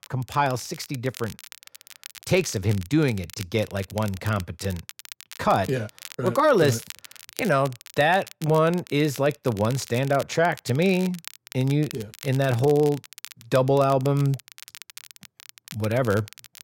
compile sixty different takes of him doing it to get like one competent cut. yeah, right, regardless, right. you know, that one is like the one standout track to me in you yeah. in that whole double album, whatever